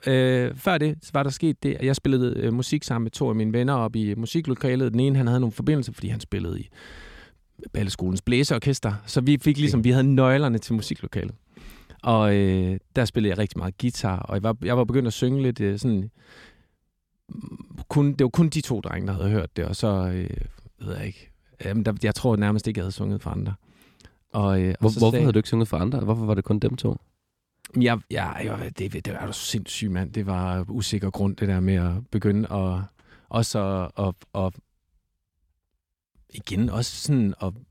øh, før det så var der sket det at jeg spillede øh, musik sammen med to af mine venner op i musiklokalet. den ene han havde nogle forbindelse fordi han spillede i balleskolens blæseorkester, så vi fik okay. ligesom vi havde nøglerne til musiklokalet. og øh, der spillede jeg rigtig meget guitar og jeg var jeg var begyndt at synge lidt øh, sådan kun, det var kun de to drenge, der havde hørt det, og så øh, ved jeg ikke. Jeg tror at jeg nærmest ikke, jeg havde sunget for andre. Og, øh, og Hvor, så sagde hvorfor jeg, havde du ikke sunget for andre? Hvorfor var det kun dem to? Ja, det, det var så sindssygt mand. Det var usikker grund, det der med at begynde at. Og, så, og, og, og igen, også sådan at